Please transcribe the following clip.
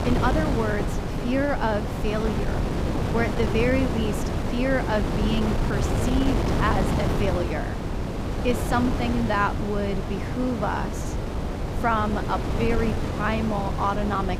In other words, fear of failure. Or, at the very least, fear of being perceived as a failure is something that would behoove us from a very primal